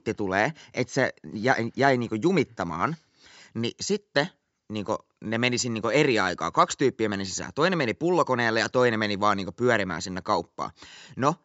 tulee, että se jäi, jäi niin kuin jumittamaan, niin sitten niin kuin ne meni sinne niin eri aikaa. Kaksi tyyppiä meni sisään. Toinen meni pullokoneelle ja toinen meni vaan niin pyörimään sinne kauppaan. No,